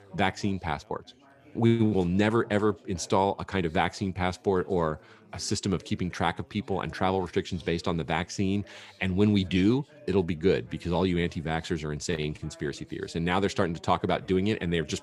vaccine passports we will never, ever install a kind of vaccine passport or a system of keeping track of people and travel restrictions based on the vaccine. And when we do, it'll be good because all you anti vaxxers are insane conspiracy theorists. And now they're starting to talk about doing it and they're